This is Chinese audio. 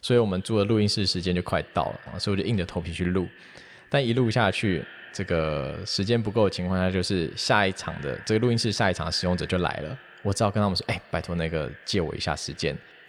所以我们住的录音室时间就快到了，所以我就硬着头皮去录，但一录下去。这个时间不够的情况下，就是下一场的这个录音室下一场的使用者就来了，我只好跟他们说：“哎、欸，拜托那个借我一下时间